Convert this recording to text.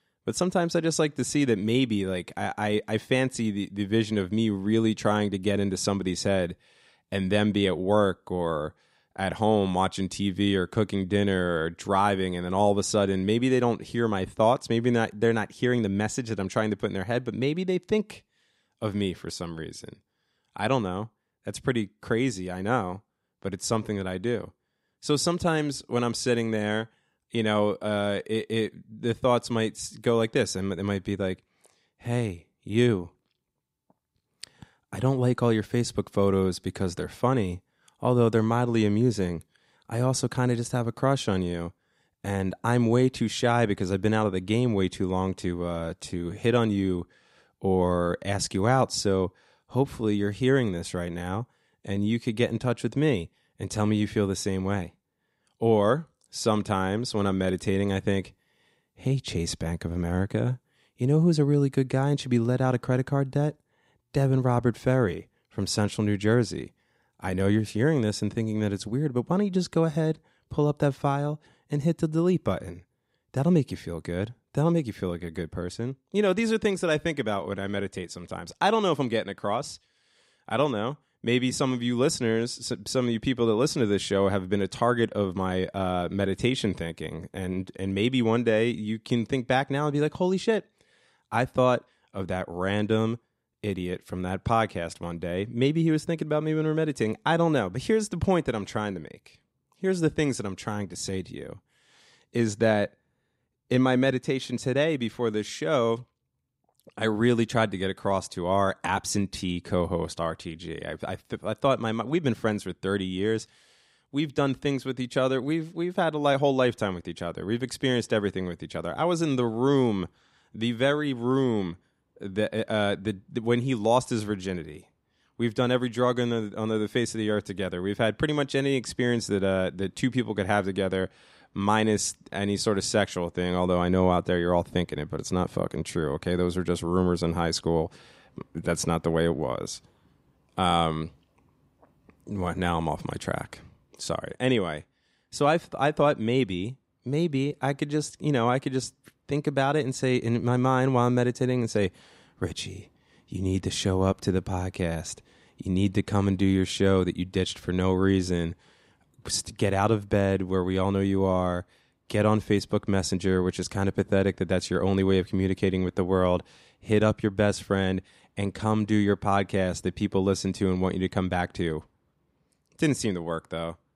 But sometimes I just like to see that maybe, like I, I, I fancy the, the vision of me really trying to get into somebody's head and then be at work or. At home watching TV or cooking dinner or driving, and then all of a sudden, maybe they don't hear my thoughts. Maybe not, they're not hearing the message that I'm trying to put in their head, but maybe they think of me for some reason. I don't know. That's pretty crazy, I know, but it's something that I do. So sometimes when I'm sitting there, you know, uh, it, it, the thoughts might go like this and it might be like, Hey, you, I don't like all your Facebook photos because they're funny. Although they're mildly amusing, I also kind of just have a crush on you. And I'm way too shy because I've been out of the game way too long to, uh, to hit on you or ask you out. So hopefully you're hearing this right now and you could get in touch with me and tell me you feel the same way. Or sometimes when I'm meditating, I think, hey, Chase Bank of America, you know who's a really good guy and should be let out of credit card debt? Devin Robert Ferry from Central New Jersey i know you're hearing this and thinking that it's weird but why don't you just go ahead pull up that file and hit the delete button that'll make you feel good that'll make you feel like a good person you know these are things that i think about when i meditate sometimes i don't know if i'm getting across i don't know maybe some of you listeners some of you people that listen to this show have been a target of my uh, meditation thinking and and maybe one day you can think back now and be like holy shit i thought of that random idiot from that podcast one day maybe he was thinking about me when we we're meditating i don't know but here's the point that i'm trying to make here's the things that i'm trying to say to you is that in my meditation today before this show i really tried to get across to our absentee co-host rtg i, I, th- I thought my mo- we've been friends for 30 years we've done things with each other we've, we've had a li- whole lifetime with each other we've experienced everything with each other i was in the room the very room the, uh, the, the when he lost his virginity, we've done every drug on the on the face of the earth together. We've had pretty much any experience that uh that two people could have together, minus any sort of sexual thing. Although I know out there you're all thinking it, but it's not fucking true. Okay, those are just rumors in high school. That's not the way it was. Um, well, Now I'm off my track. Sorry. Anyway, so I I thought maybe maybe I could just you know I could just. Think about it and say, in my mind while I'm meditating, and say, Richie, you need to show up to the podcast. You need to come and do your show that you ditched for no reason. Just get out of bed where we all know you are. Get on Facebook Messenger, which is kind of pathetic that that's your only way of communicating with the world. Hit up your best friend and come do your podcast that people listen to and want you to come back to. Didn't seem to work though.